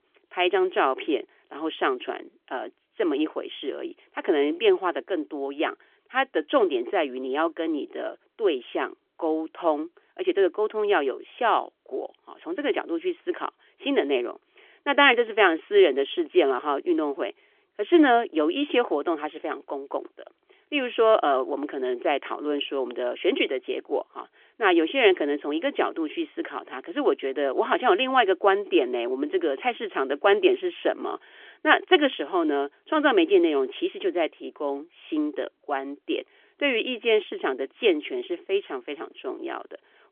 、拍一张照片然后上传呃这么一回事而已，它可能变化的更多样。它的重点在于你要跟你的对象沟通，而且这个沟通要有效果好，从这个角度去思考新的内容。那当然这是非常私人的事件了哈，运动会。可是呢，有一些活动它是非常公共的，例如说，呃，我们可能在讨论说我们的选举的结果哈。那有些人可能从一个角度去思考它，可是我觉得我好像有另外一个观点呢、欸。我们这个菜市场的观点是什么？那这个时候呢，创造媒介内容其实就在提供新的观点，对于意见市场的健全是非常非常重要的